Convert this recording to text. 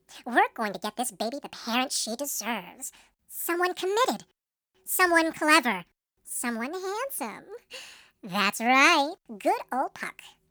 We're going to get this baby the parent she deserves. Someone committed. Someone clever. Someone handsome. That's right. Good old Puck.